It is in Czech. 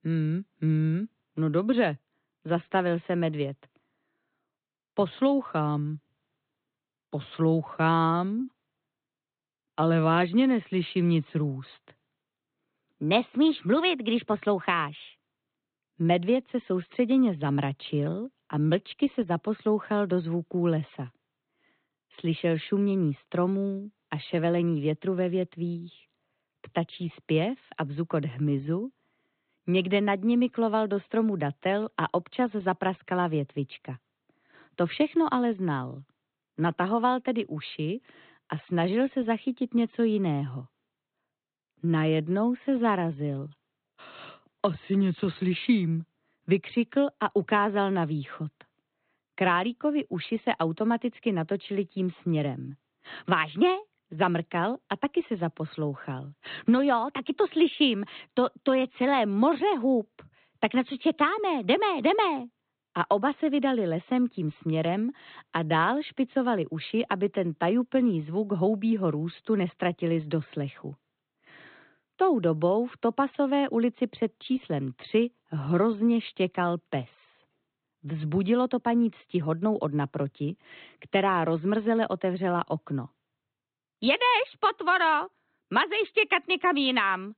Hm, hm, no dobře, zastavil se medvěd. Poslouchám, poslouchám, ale vážně neslyším nic růst. Nesmíš mluvit, když posloucháš. Medvěd se soustředěně zamračil a mlčky se zaposlouchal do zvuků lesa. Slyšel šumění stromů a ševelení větru ve větvích, ptačí zpěv a bzukot hmyzu, někde nad nimi kloval do stromu datel a občas zapraskala větvička. To všechno ale znal. Natahoval tedy uši a snažil se zachytit něco jiného. Najednou se zarazil. Asi něco slyším, vykřikl a ukázal na východ. Králíkovi uši se automaticky natočili tím směrem. Vážně? Zamrkal a taky se zaposlouchal. No jo, taky to slyším. To, to je celé moře hůb. Tak na co čekáme? Deme deme. A oba se vydali lesem tím směrem a dál špicovali uši, aby ten tajuplný zvuk houbího růstu nestratili z doslechu. Tou dobou v Topasové ulici před číslem tři hrozně štěkal pes. Vzbudilo to paní ctihodnou od naproti, která rozmrzele otevřela okno. Jedeš, potvoro! Mazej štěkat někam jinam.